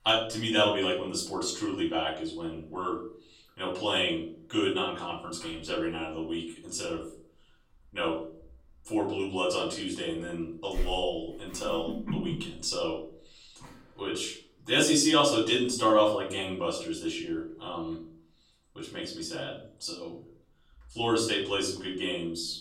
I, to me that'll be like when the sport's truly back is when we're you know playing good non-conference games every night of the week instead of you know four blue bloods on Tuesday and then a lull until the weekend so which the SEC also didn't start off like gangbusters this year, um, which makes me sad. So, Florida State plays some good games.